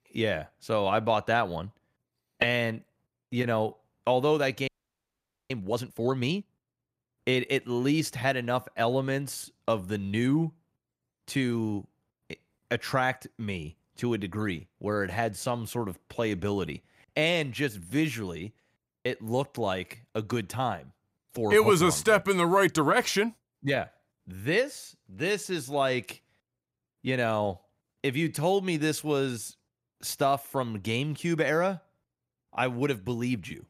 Yeah. So I bought that one. And you know, although that game wasn't for me, it at least had enough elements of the new to attract me to a degree where it had some sort of playability and just visually it looked like a good time for it was a step game. in the right direction yeah this this is like you know if you told me this was stuff from GameCube era i would have believed you